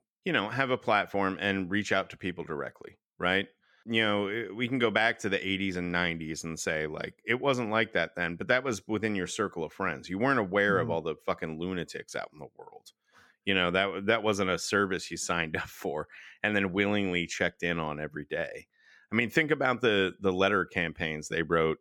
you know have a platform and reach out to people directly, right you know it, we can go back to the 80s and 90s and say like it wasn't like that then, but that was within your circle of friends. You weren't aware mm-hmm. of all the fucking lunatics out in the world you know that that wasn't a service you signed up for and then willingly checked in on every day. I mean, think about the the letter campaigns they wrote